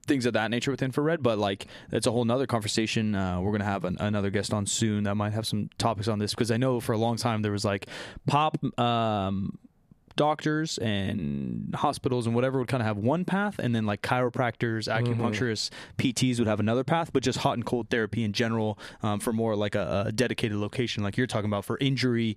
things of that nature with infrared. But like, it's a whole nother conversation. Uh, we're gonna have an, another guest on soon that might have some topics on this because I know for a long time there was like pop. Um, Doctors and hospitals and whatever would kind of have one path, and then like chiropractors, acupuncturists, mm-hmm. PTs would have another path. But just hot and cold therapy in general, um, for more like a, a dedicated location, like you're talking about for injury,